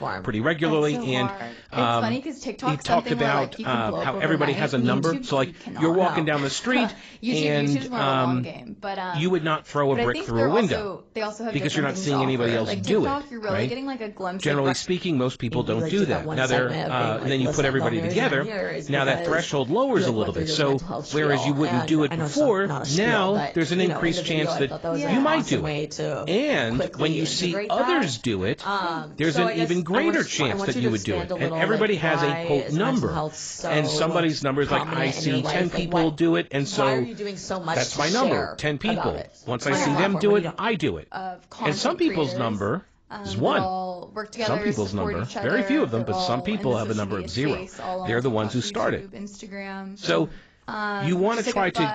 pretty regularly and um, he talked about uh, how everybody has a number so like you're walking down the street and um, you would not throw a brick through a window because you're not seeing anybody else do it right Generally speaking, most people don't do that. Now they're. Uh, and then you put everybody together. Now that threshold lowers a little bit. So whereas you wouldn't do it before, now there's an increased chance that you might do it. And when you see others do it, there's an even greater chance that you would do it. And everybody has a quote number. And somebody's number is like I see ten people do it, and so that's my number, ten people. Once I see them do it, I do it. And some people's number is one. Some people's number, very few of them, but some people have a number of zero they're the ones who start it so you want to try to